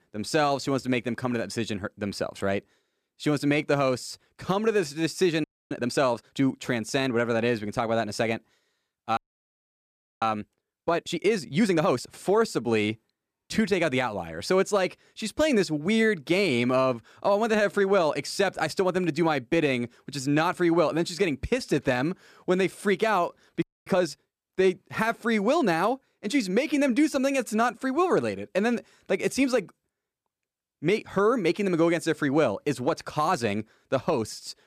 themselves. She wants to make them come to that decision her- themselves, right? She wants to make the hosts come to this decision themselves to transcend, whatever that is. We can talk about that in a second. Um, but she is using the hosts forcibly to take out the outlier. So it's like she's playing this weird game of, oh, I want them to have free will, except I still want them to do my bidding, which is not free will. And then she's getting pissed at them when they freak out because they have free will now and she's making them do something that's not free will related and then like it seems like may, her making them go against their free will is what's causing the hosts